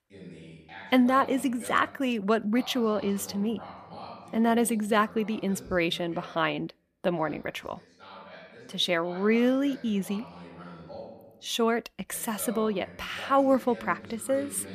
and that is exactly what ritual is to me and that is exactly the inspiration behind the morning ritual to share really easy short accessible yet powerful practices